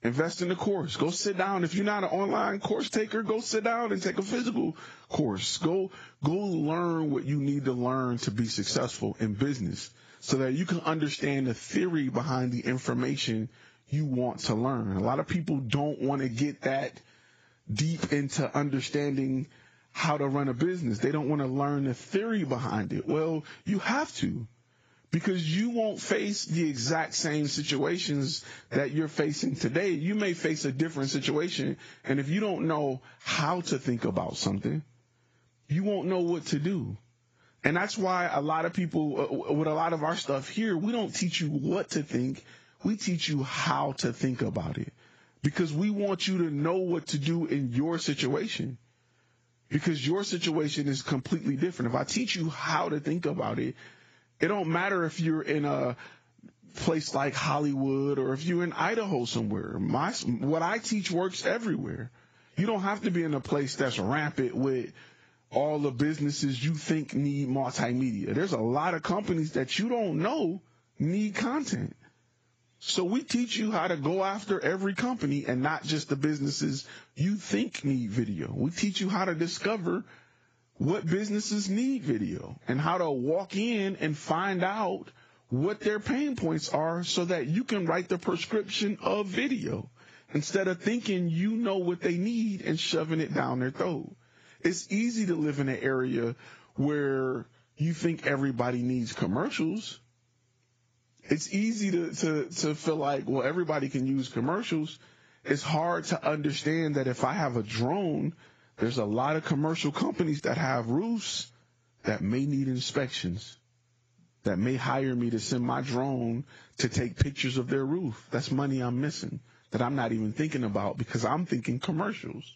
Invest in the course. Go sit down. If you're not an online course taker, go sit down and take a physical course. Go go learn what you need to learn to be successful in business, so that you can understand the theory behind the information you want to learn. A lot of people don't want to get that deep into understanding how to run a business. They don't want to learn the theory behind it. Well, you have to. Because you won't face the exact same situations that you're facing today. You may face a different situation. And if you don't know how to think about something, you won't know what to do. And that's why a lot of people, with a lot of our stuff here, we don't teach you what to think. We teach you how to think about it. Because we want you to know what to do in your situation. Because your situation is completely different. If I teach you how to think about it, it don't matter if you're in a place like Hollywood or if you're in Idaho somewhere my what I teach works everywhere. You don't have to be in a place that's rampant with all the businesses you think need multimedia. There's a lot of companies that you don't know need content. so we teach you how to go after every company and not just the businesses you think need video. We teach you how to discover what businesses need video and how to walk in and find out what their pain points are so that you can write the prescription of video instead of thinking you know what they need and shoving it down their throat it's easy to live in an area where you think everybody needs commercials it's easy to to to feel like well everybody can use commercials it's hard to understand that if i have a drone there's a lot of commercial companies that have roofs that may need inspections, that may hire me to send my drone to take pictures of their roof. That's money I'm missing that I'm not even thinking about because I'm thinking commercials